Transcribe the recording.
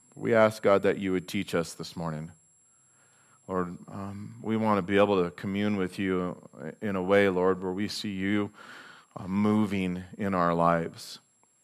we ask God that you would teach us this morning. Lord, um, we want to be able to commune with you in a way, Lord, where we see you uh, moving in our lives,